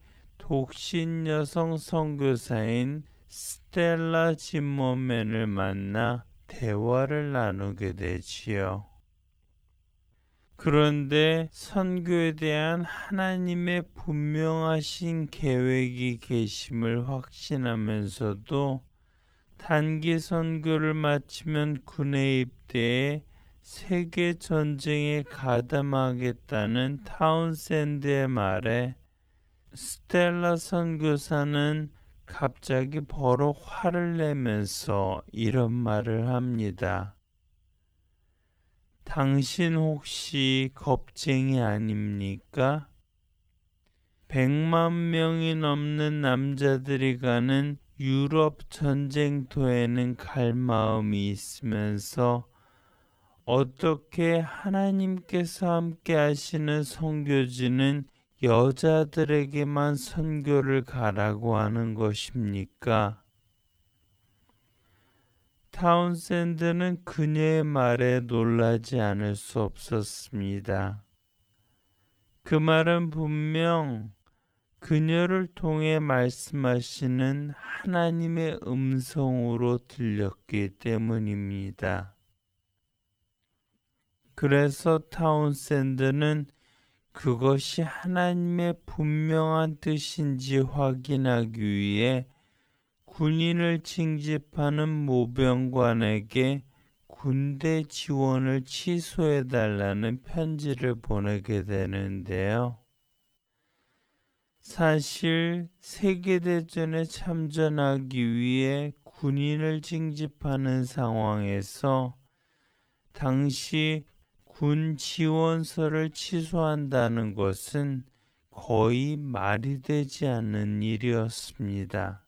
독신 여성 선교사인 스텔라 진머맨을 만나 대화를 나누게 되지요. 그런데 선교에 대한 하나님의 분명하신 계획이 계심을 확신하면서도. 단기 선교를 마치면 군에 입대해 세계 전쟁에 가담하겠다는 타운샌드의 말에 스텔라 선교사는 갑자기 바로 화를 내면서 이런 말을 합니다. 당신 혹시 겁쟁이 아닙니까? 백만 명이 넘는 남자들이 가는 유럽 전쟁터에는 갈 마음이 있으면서 어떻게 하나님께서 함께 하시는 선교지는 여자들에게만 선교를 가라고 하는 것입니까 타운샌드는 그녀의 말에 놀라지 않을 수 없었습니다. 그 말은 분명 그녀를 통해 말씀하시는 하나님의 음성으로 들렸기 때문입니다. 그래서 타운 샌드는 그것이 하나님의 분명한 뜻인지 확인하기 위해 군인을 징집하는 모병관에게 군대 지원을 취소해 달라는 편지를 보내게 되는데요. 사실 세계 대전에 참전하기 위해 군인을 징집하는 상황에서 당시 군 지원서를 취소한다는 것은 거의 말이 되지 않는 일이었습니다.